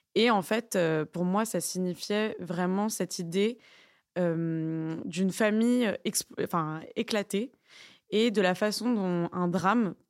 Et en fait, euh, pour moi, ça signifiait vraiment cette idée... Euh, d'une famille exp- éclatée et de la façon dont un drame